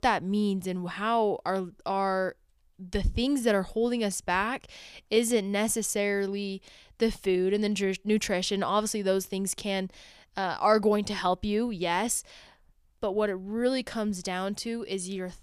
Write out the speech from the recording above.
that means and how are are the things that are holding us back isn't necessarily the food and the nutrition. Obviously, those things can. Uh, are going to help you, yes. But what it really comes down to is your